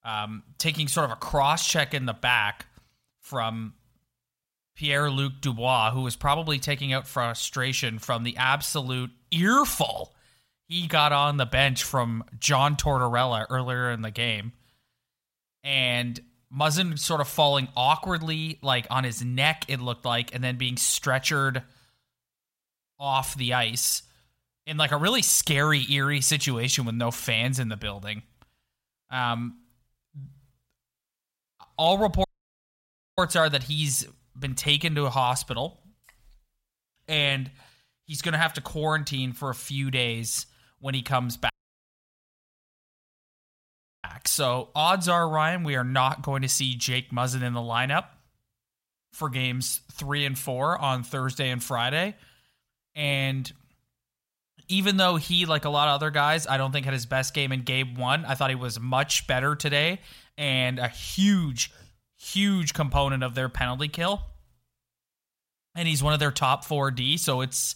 um, taking sort of a cross check in the back from pierre luc dubois who was probably taking out frustration from the absolute earful he got on the bench from john tortorella earlier in the game and Muzzin sort of falling awkwardly, like on his neck, it looked like, and then being stretchered off the ice in like a really scary, eerie situation with no fans in the building. Um, all reports are that he's been taken to a hospital and he's gonna have to quarantine for a few days when he comes back. So odds are Ryan, we are not going to see Jake Muzzin in the lineup for games 3 and 4 on Thursday and Friday. And even though he like a lot of other guys, I don't think had his best game in game 1. I thought he was much better today and a huge huge component of their penalty kill. And he's one of their top 4 D, so it's